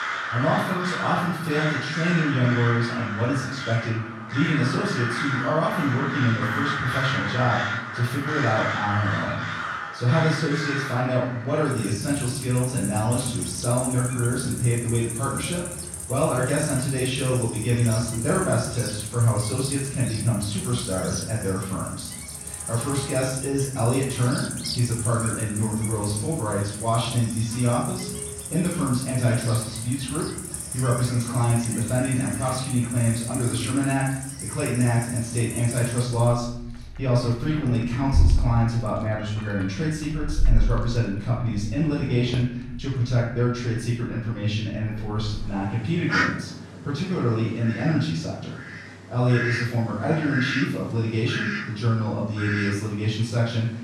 and law firms often fail to train their young lawyers on what is expected, leaving associates who are often working in their first professional job to figure it out on their own. So, how do associates find out what are the essential skills and knowledge to excel in their careers and pave the way to partnership? Well, our guests on today's show will be giving us their best tips for how associates can become superstars at their firms. Our first guest is Elliot Turner. He's a partner in Norton Rose Fulbright's Washington, D.C. office in the firm's antitrust disputes group. He represents clients in defending and prosecuting claims under the Sherman Act, the Clayton Act, and state antitrust laws. He also frequently counsels clients about matters regarding trade secrets and is representing companies in litigation to protect their trade secret information and enforce non compete agreements, particularly in the energy sector. Elliot is the former editor in chief of Litigation, the journal of the ABA's litigation section,